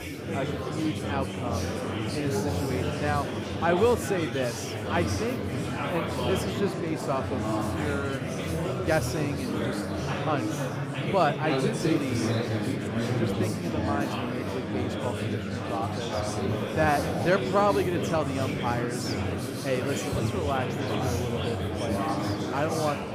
a huge outcome in a situation. Now, I will say this I think, and this is just based off of pure guessing and just a hunch, but I do believe, just thinking of the minds in the Major League Baseball Commissioner's office, that they're probably going to tell the umpires, "Hey, listen, let's relax this rule a little bit in the playoffs. I don't want